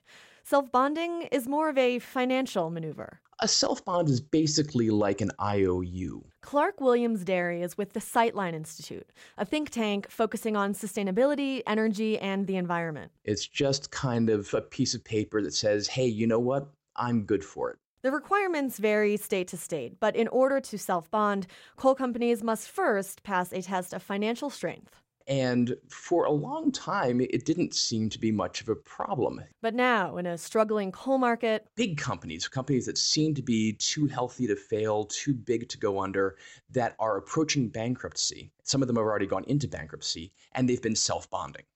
Self bonding is more of a financial maneuver. A self bond is basically like an IOU. Clark Williams Dairy is with the Sightline Institute, a think tank focusing on sustainability, energy, and the environment. It's just kind of a piece of paper that says, hey, you know what? I'm good for it. The requirements vary state to state, but in order to self bond, coal companies must first pass a test of financial strength. And for a long time, it didn't seem to be much of a problem. But now, in a struggling coal market, big companies, companies that seem to be too healthy to fail, too big to go under, that are approaching bankruptcy. Some of them have already gone into bankruptcy and they've been self bonding.